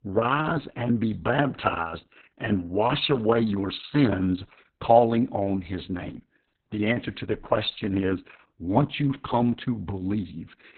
Rise and be baptized and wash away your sins calling on his name. The answer to the question is, once you've come to believe